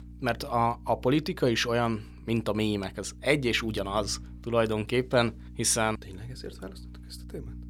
mert a, a politika is olyan, mint a mémek, az egy és ugyanaz tulajdonképpen, hiszen... Tényleg ezért választottuk ezt a témát?